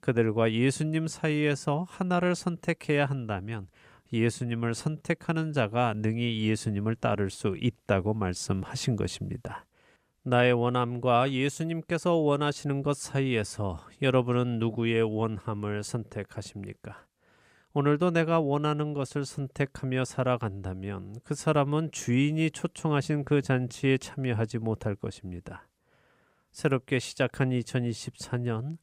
그들과 예수님 사이에서 하나를 선택해야 한다면 예수님을 선택하는 자가 능히 예수님을 따를 수 있다고 말씀하신 것입니다. 나의 원함과 예수님께서 원하시는 것 사이에서 여러분은 누구의 원함을 선택하십니까? 오늘도 내가 원하는 것을 선택하며 살아간다면 그 사람은 주인이 초청하신 그 잔치에 참여하지 못할 것입니다. 새롭게 시작한 2024년